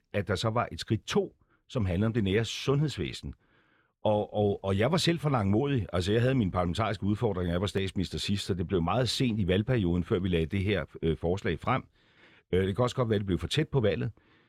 at der så var et skridt to, som handler om det nære sundhedsvæsen. Og, og, og jeg var selv for langmodig. Altså, jeg havde min parlamentariske udfordring, jeg var statsminister sidst. Det blev meget sent i valgperioden, før vi lagde det her øh, forslag frem. Øh, det kan også godt være, at det blev for tæt på valget,